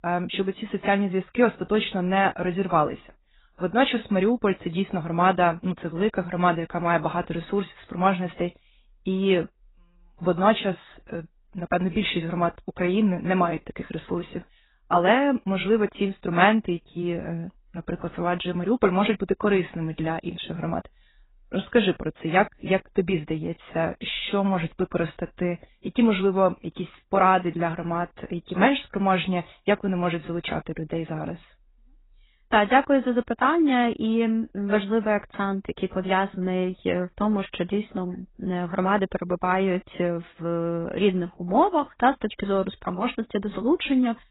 щоб ці соціальні зв'язки остаточно не розірвалися. Водночас Маріуполь це дійсно громада, ну це велика громада, яка має багато ресурсів, спроможностей, і водночас, напевно, більшість громад України не мають таких ресурсів, але можливо ці інструменти, які, наприклад, впроваджує Маріуполь, можуть бути корисними для інших громад. Розкажи про це, як, як тобі здається, що можуть використати, які можливо якісь поради для громад, які менш спроможні, як вони можуть залучати людей зараз? Та дякую за запитання, і важливий акцент, який пов'язаний в тому, що дійсно громади перебувають в різних умовах. Та з точки зору спроможності до залучення